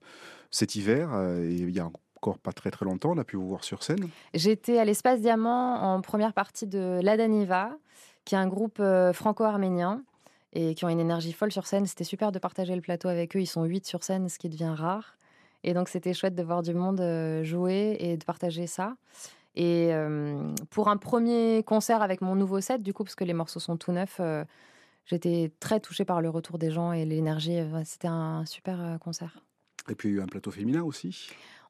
cet hiver, il euh, y a un encore pas très très longtemps, on a pu vous voir sur scène. J'étais à l'Espace Diamant en première partie de La Daniva, qui est un groupe franco-arménien et qui ont une énergie folle sur scène. C'était super de partager le plateau avec eux, ils sont huit sur scène, ce qui devient rare. Et donc c'était chouette de voir du monde jouer et de partager ça. Et pour un premier concert avec mon nouveau set, du coup, parce que les morceaux sont tout neufs, j'étais très touchée par le retour des gens et l'énergie, c'était un super concert. Et puis il y a eu un plateau féminin aussi